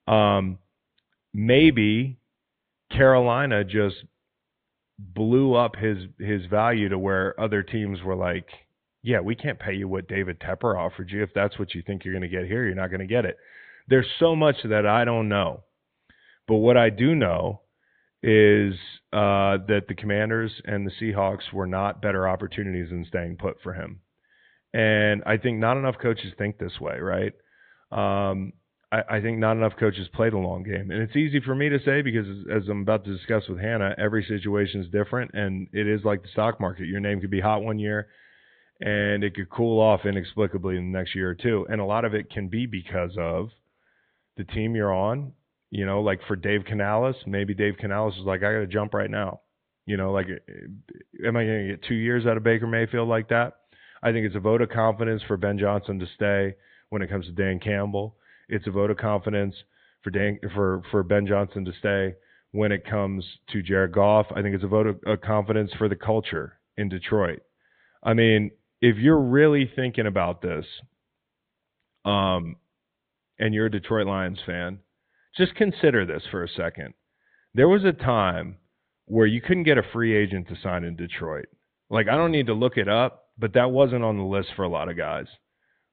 Um, maybe Carolina just blew up his, his value to where other teams were like. Yeah, we can't pay you what David Tepper offered you. If that's what you think you're going to get here, you're not going to get it. There's so much that I don't know. But what I do know is uh, that the commanders and the Seahawks were not better opportunities than staying put for him. And I think not enough coaches think this way, right? Um, I, I think not enough coaches play the long game. And it's easy for me to say because as, as I'm about to discuss with Hannah, every situation is different and it is like the stock market. Your name could be hot one year. And it could cool off inexplicably in the next year or two. And a lot of it can be because of the team you're on. You know, like for Dave Canales, maybe Dave Canales is like, I gotta jump right now. You know, like am I gonna get two years out of Baker Mayfield like that? I think it's a vote of confidence for Ben Johnson to stay when it comes to Dan Campbell. It's a vote of confidence for Dan for, for Ben Johnson to stay when it comes to Jared Goff. I think it's a vote of a confidence for the culture in Detroit. I mean if you're really thinking about this um, and you're a Detroit Lions fan, just consider this for a second. There was a time where you couldn't get a free agent to sign in Detroit. Like, I don't need to look it up, but that wasn't on the list for a lot of guys,